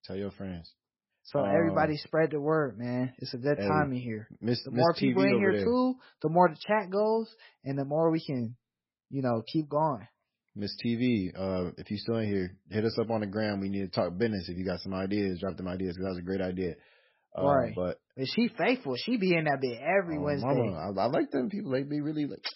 Tell your friends. So um, everybody spread the word, man. It's a good hey, time in here. Miss, the more miss people TV in here there. too, the more the chat goes and the more we can, you know, keep going. Miss TV, uh if you still in here, hit us up on the gram. We need to talk business. If you got some ideas, drop them ideas because that was a great idea. Right. Uh, but if she faithful, she be in that bit every Wednesday. Mama, I, I like them people. They like, be really like,